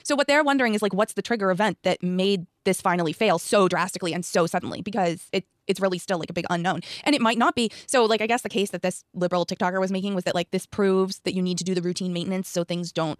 So what they're wondering is like, what's the trigger event that made this finally fails so drastically and so suddenly because it it's really still like a big unknown and it might not be so like i guess the case that this liberal tiktoker was making was that like this proves that you need to do the routine maintenance so things don't